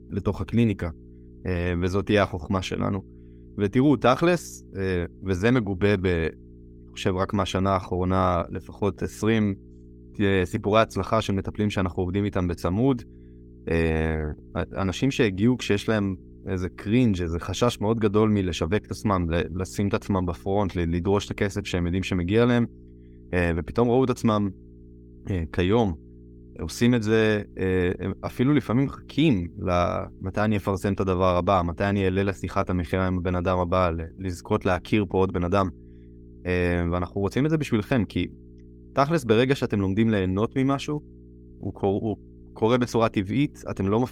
לתוך הקליניקה, אה, וזאת תהיה החוכמה שלנו. ותראו, תכלס, אה, וזה מגובה ב... אני חושב רק מהשנה האחרונה, לפחות 20 סיפורי הצלחה של מטפלים שאנחנו עובדים איתם בצמוד. אה, אנשים שהגיעו כשיש להם... איזה קרינג, איזה חשש מאוד גדול מלשווק את עצמם, לשים את עצמם בפרונט, לדרוש את הכסף שהם יודעים שמגיע להם, ופתאום ראו את עצמם כיום, עושים את זה, אפילו לפעמים חכים ל... מתי אני אפרסם את הדבר הבא, מתי אני אעלה לשיחת את עם הבן אדם הבא, לזכות להכיר פה עוד בן אדם. ואנחנו רוצים את זה בשבילכם, כי תכלס ברגע שאתם לומדים ליהנות ממשהו, הוא קורא... קורה בצורה טבעית, אתם לא